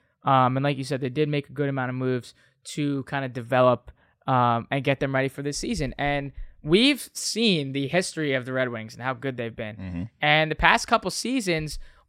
um, And like you said, they did make a good amount of moves to kind of develop um, and get them ready for this season. And we've seen the history of the Red Wings and how good they've been. Mm-hmm. And the past couple seasons